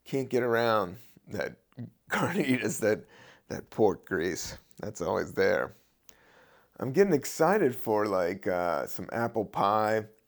can't get around that carnitas that that pork grease that's always there i'm getting excited for like uh, some apple pie